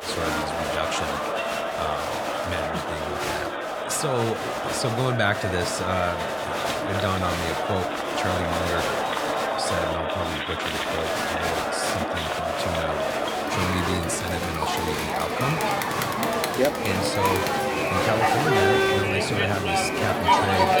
sort of these reduction uh, measures being looked at. So, so going back to this, uh, it, it dawned on me a quote Charlie Munger said, and I'll probably butcher the quote, although it's something to the tune of "Show me the incentive, and I'll show you the outcome." Yep. And so. In California, you know, they sort of had this cap and trade